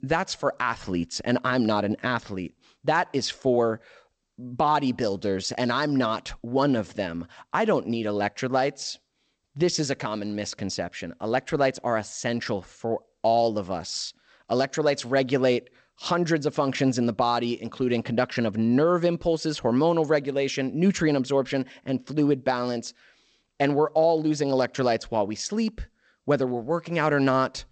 that's for athletes and I'm not an athlete. That is for bodybuilders and I'm not one of them. I don't need electrolytes. This is a common misconception. Electrolytes are essential for all of us, electrolytes regulate hundreds of functions in the body including conduction of nerve impulses hormonal regulation nutrient absorption and fluid balance and we're all losing electrolytes while we sleep whether we're working out or not